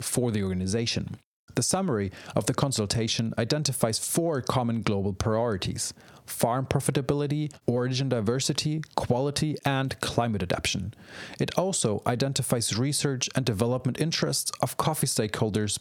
for the organization. The summary of the consultation identifies four common global priorities farm profitability, origin diversity, quality, and climate adaption. It also identifies research and development interests of coffee stakeholders